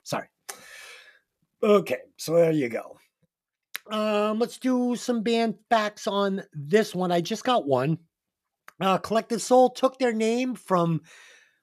Sorry. Okay, so there you go um let's do some band facts on this one i just got one uh collective soul took their name from